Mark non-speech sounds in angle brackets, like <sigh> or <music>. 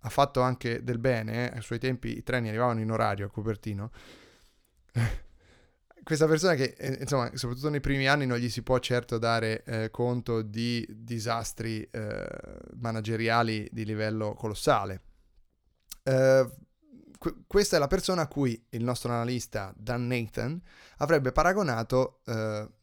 ha fatto anche del bene, eh. ai suoi tempi i treni arrivavano in orario a Cupertino. <ride> questa persona che eh, insomma, soprattutto nei primi anni non gli si può certo dare eh, conto di disastri eh, manageriali di livello colossale. Eh, qu- questa è la persona a cui il nostro analista Dan Nathan avrebbe paragonato